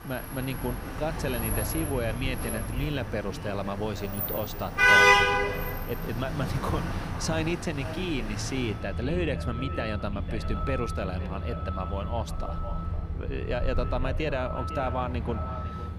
mä, mä niin kuin katselen niitä sivuja ja mietin, että millä perusteella mä voisin nyt ostaa ton. Et, et mä mä niin kuin sain itseni kiinni siitä, että mä mitään, jota mä pystyn perustelemaan, että mä voin ostaa. Ja, ja tota, mä en tiedä, onko tämä vaan niin kuin